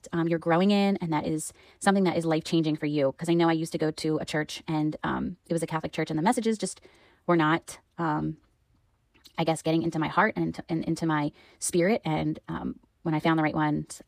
um, you're growing in, and that is something that is life changing for you. Because I know I used to go to a church and um, it was a Catholic church, and the messages just were not, um, I guess, getting into my heart and into, and into my spirit. And um, when I found the right ones,